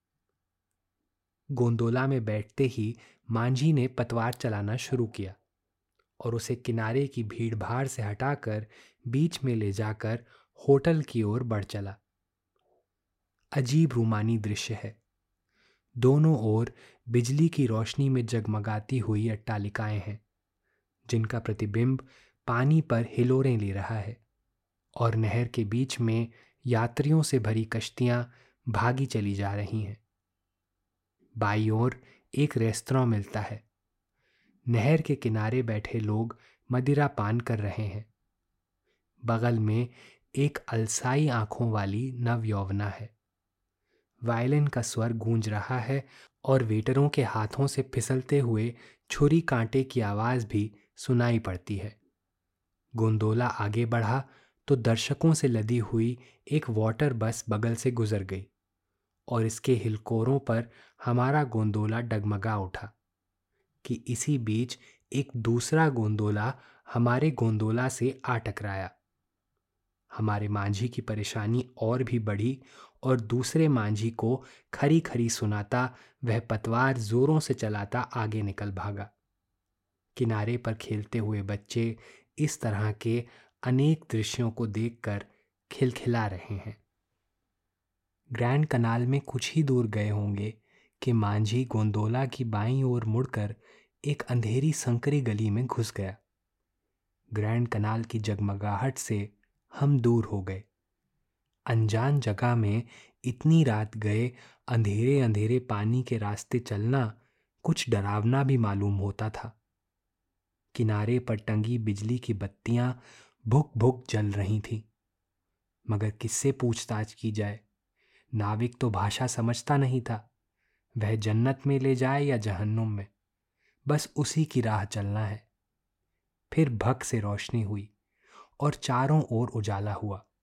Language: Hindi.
गोंडोला में बैठते ही मांझी ने पतवार चलाना शुरू किया और उसे किनारे की भीड़भाड़ से हटाकर बीच में ले जाकर होटल की ओर बढ़ चला अजीब रूमानी दृश्य है दोनों ओर बिजली की रोशनी में जगमगाती हुई अट्टालिकाएं हैं जिनका प्रतिबिंब पानी पर हिलोरें ले रहा है और नहर के बीच में यात्रियों से भरी कश्तियां भागी चली जा रही हैं। बाई ओर एक रेस्तरा मिलता है नहर के किनारे बैठे लोग मदिरा पान कर रहे हैं बगल में एक अलसाई आंखों वाली नव यौवना है वायलिन का स्वर गूंज रहा है और वेटरों के हाथों से फिसलते हुए छुरी कांटे की आवाज भी सुनाई पड़ती है गोंदोला आगे बढ़ा तो दर्शकों से लदी हुई एक वाटर बस बगल से गुजर गई और इसके हिलकोरों पर हमारा गोंडोला डगमगा उठा कि इसी बीच एक दूसरा गोंदोला हमारे गोंडोला से टकराया हमारे मांझी की परेशानी और भी बढ़ी और दूसरे मांझी को खरी खरी सुनाता वह पतवार जोरों से चलाता आगे निकल भागा किनारे पर खेलते हुए बच्चे इस तरह के अनेक दृश्यों को देखकर खिलखिला रहे हैं ग्रैंड कनाल में कुछ ही दूर गए होंगे के मांझी गोंदोला की बाई ओर मुड़कर एक अंधेरी संकरी गली में घुस गया ग्रैंड कनाल की जगमगाहट से हम दूर हो गए अनजान जगह में इतनी रात गए अंधेरे अंधेरे पानी के रास्ते चलना कुछ डरावना भी मालूम होता था किनारे पर टंगी बिजली की बत्तियां भुक भुक जल रही थी मगर किससे पूछताछ की जाए नाविक तो भाषा समझता नहीं था वह जन्नत में ले जाए या जहन्नुम में बस उसी की राह चलना है फिर भक से रोशनी हुई और चारों ओर उजाला हुआ